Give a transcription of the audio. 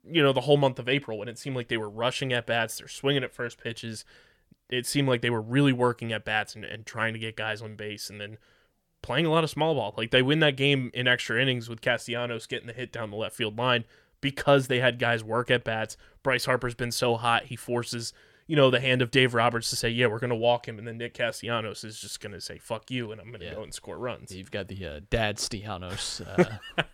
You know, the whole month of April, when it seemed like they were rushing at bats, they're swinging at first pitches. It seemed like they were really working at bats and, and trying to get guys on base and then playing a lot of small ball. Like they win that game in extra innings with Castellanos getting the hit down the left field line because they had guys work at bats. Bryce Harper's been so hot, he forces, you know, the hand of Dave Roberts to say, Yeah, we're going to walk him. And then Nick Castellanos is just going to say, Fuck you. And I'm going to yeah. go and score runs. You've got the uh, dad Stianos,